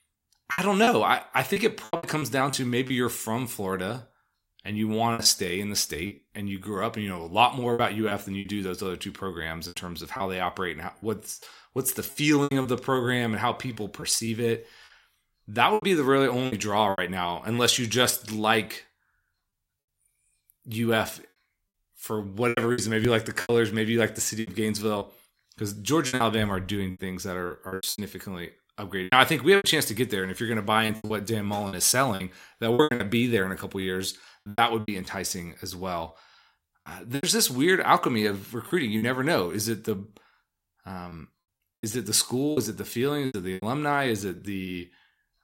I don't know. I, I think it probably comes down to maybe you're from Florida and you want to stay in the state and you grew up and you know a lot more about UF than you do those other two programs in terms of how they operate and how, what's what's the feeling of the program and how people perceive it, that would be the really only draw right now unless you just like UF for whatever reason. Maybe you like the colors. Maybe you like the city of Gainesville because Georgia and Alabama are doing things that are, are significantly upgraded. Now, I think we have a chance to get there, and if you're going to buy into what Dan Mullen is selling, that we're going to be there in a couple years, that would be enticing as well. There's this weird alchemy of recruiting. You never know. Is it the, um, is it the school? Is it the feeling? Is it the alumni? Is it the